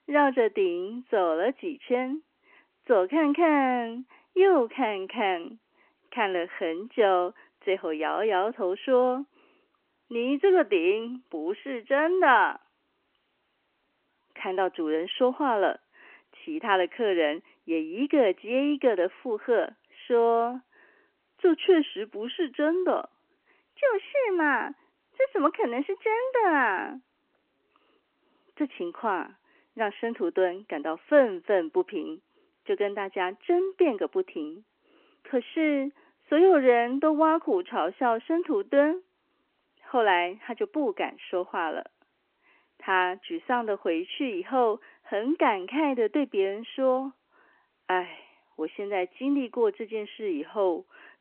绕着鼎走了几圈，左看看，右看看，看了很久，最后摇摇头说：“你这个鼎不是真的。”看到主人说话了。其他的客人也一个接一个的附和说：“这确实不是真的，就是嘛，这怎么可能是真的啊？”这情况让申屠敦感到愤愤不平，就跟大家争辩个不停。可是所有人都挖苦嘲笑申屠敦，后来他就不敢说话了。他沮丧的回去以后，很感慨的对别人说：“哎，我现在经历过这件事以后